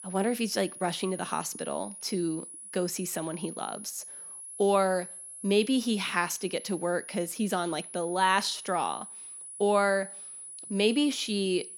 I wonder if he's like rushing to the hospital to go see someone he loves. Or maybe he has to get to work because he's on like the last straw. Or maybe she